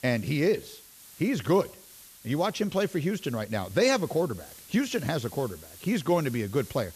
And he is. He's good. You watch him play for Houston right now, they have a quarterback. Houston has a quarterback. He's going to be a good player.